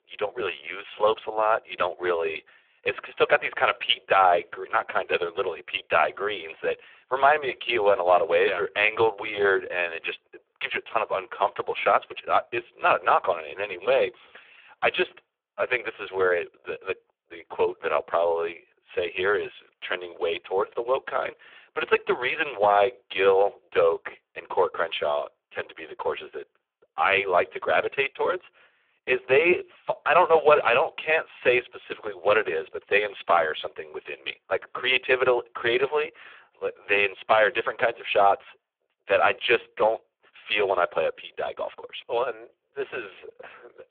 you don't really use slopes a lot you don't really it's still got these kind of peat dye not kind of they're literally peat dye greens that remind me of kiowa in a lot of ways they're yeah. angled weird and it just it gives you a ton of uncomfortable shots which is not a knock on it in any way yeah. i just i think this is where it, the the the quote that I'll probably say here is trending way towards the woke kind. But it's like the reason why Gil, Doak, and Core Crenshaw tend to be the courses that I like to gravitate towards is they, I don't know what, I don't can't say specifically what it is, but they inspire something within me. Like creativity. creatively, they inspire different kinds of shots that I just don't feel when I play a Pete Dye golf course. Well, and this is